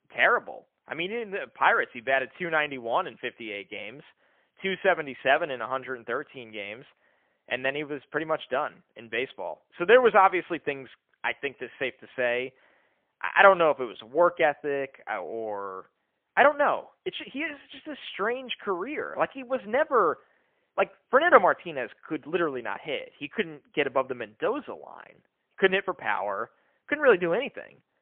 terrible. I mean, in the Pirates he batted 291 in 58 games. 277 in 113 games and then he was pretty much done in baseball so there was obviously things i think to safe to say i don't know if it was work ethic or i don't know it's just, he is just a strange career like he was never like fernando martinez could literally not hit he couldn't get above the mendoza line couldn't hit for power couldn't really do anything